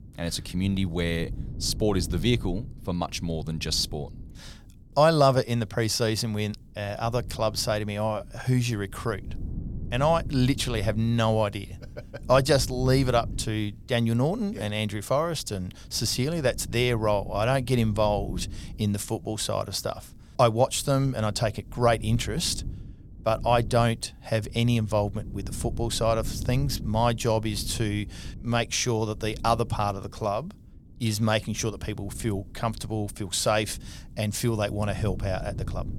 and it's a community where sport is the vehicle for much more than just sport. I love it in the pre-season when uh, other clubs say to me, "Oh, who's your recruit?" and I literally have no idea. I just leave it up to Daniel Norton yeah. and Andrew Forrest and Cecilia. That's their role. I don't get involved in the football side of stuff. I watch them, and I take a great interest. But I don't have any involvement with the football side of things. My job is to make sure that the other part of the club is making sure that people feel comfortable, feel safe, and feel they want to help out at the club.